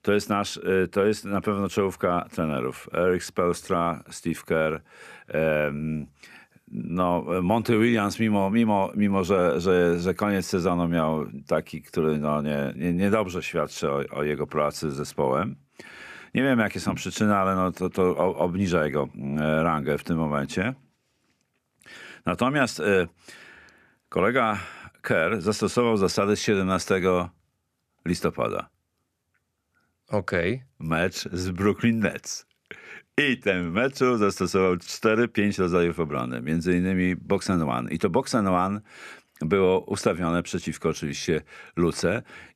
To jest nasz, to jest na pewno czołówka trenerów. Eric Spelstra, Steve Kerr. No, Monty Williams, mimo, mimo, mimo że, że, że koniec sezonu miał taki, który no nie, nie, nie dobrze świadczy o, o jego pracy z zespołem. Nie wiem, jakie są przyczyny, ale no to, to obniża jego rangę w tym momencie. Natomiast y, kolega Kerr zastosował zasady z 17 listopada. Okej. Okay. Mecz z Brooklyn Nets. I w tym meczu zastosował 4-5 rodzajów obrony. Między innymi Box and One. I to Box and One było ustawione przeciwko oczywiście Luce.